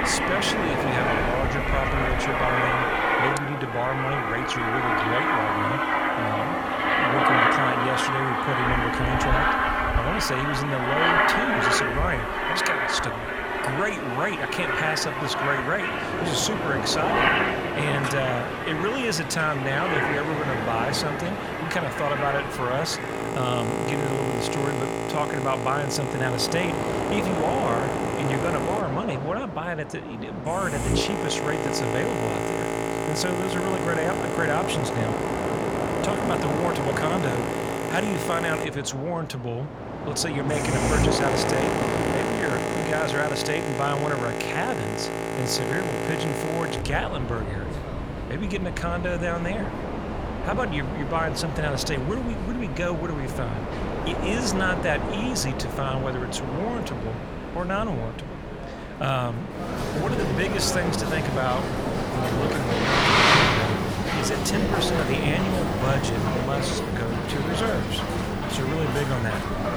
especially if you have a larger property that you're buying. Maybe you need to borrow money. Rates are really great right now. Uh, working with a client yesterday, we put him under contract. I want to say he was in the low twos. He said, Ryan, I just got just to- a Great rate. I can't pass up this great rate. He was just super excited. And uh, it really is a time now that if you're ever going to buy something, we kind of thought about it for us, um, getting into a little bit of the story, but talking about buying something out of state, if you are and you're going to borrow money, why well, not buy it at, the, borrow it at the cheapest rate that's available out there? And so those are really great, ap- great options now. Talking about the warrantable condo, how do you find out if it's warrantable? Let's say you're making a purchase out of state. Maybe you're you guys are out of state and buying one of our cabins in Severeville, Pigeon Forge, Gatlinburg area. Maybe you're getting a condo down there. How about you're, you're buying something out of state? Where do we where do we go? Where do we find? It is not that easy to find whether it's warrantable or non-warrantable. Um, one of the biggest things to think about when you're looking on a warrantable condo is that 10% of the annual budget must go to reserves. So, really big on that.